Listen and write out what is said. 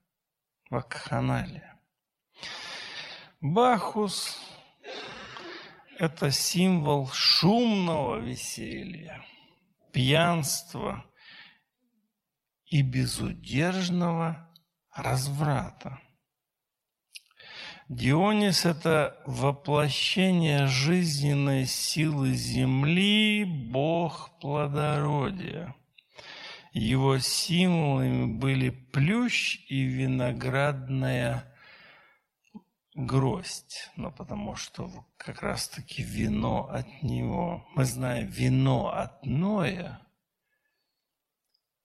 «Вакханали». Бахус – это символ шумного веселья, пьянства и безудержного разврата. Дионис – это воплощение жизненной силы земли, бог плодородия. Его символами были плющ и виноградная гроздь, ну, потому что как раз-таки вино от него. Мы знаем вино от Ноя,